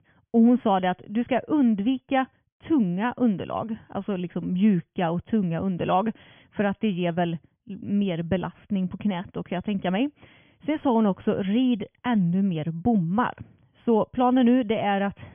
Och hon sa det att du ska undvika tunga underlag, alltså liksom mjuka och tunga underlag för att det ger väl mer belastning på knät och kan jag tänka mig. Sen sa hon också rid ännu mer bommar. Så planen nu det är att